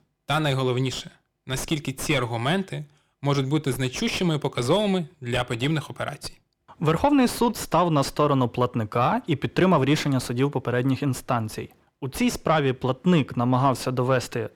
та найголовніше, наскільки ці аргументи можуть бути значущими і показовими для подібних операцій. Верховний суд став на сторону платника і підтримав рішення судів попередніх інстанцій. У цій справі платник намагався довести